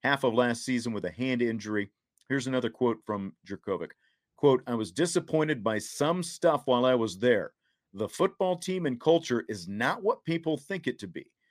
half of last season with a hand injury here's another quote from jacobic quote i was disappointed by some stuff while i was there the football team and culture is not what people think it to be